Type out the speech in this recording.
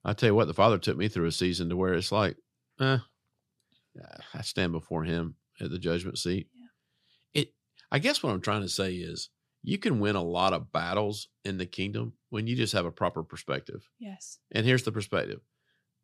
i tell you what the father took me through a season to where it's like uh eh, i stand before him at the judgment seat yeah. it i guess what i'm trying to say is you can win a lot of battles in the kingdom when you just have a proper perspective yes and here's the perspective